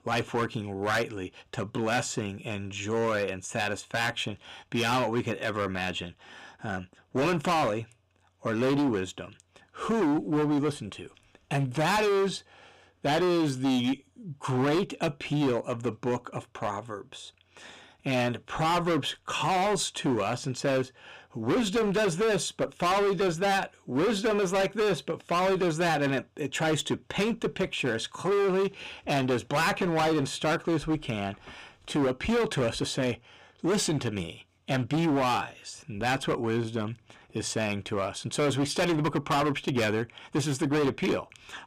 life working rightly to blessing and joy and satisfaction beyond what we could ever imagine. Um, woman folly, or lady wisdom, who will we listen to? And that is that is the great appeal of the book of proverbs and proverbs calls to us and says wisdom does this but folly does that wisdom is like this but folly does that and it, it tries to paint the picture as clearly and as black and white and starkly as we can to appeal to us to say listen to me and be wise and that's what wisdom is saying to us. And so as we study the book of Proverbs together, this is the great appeal.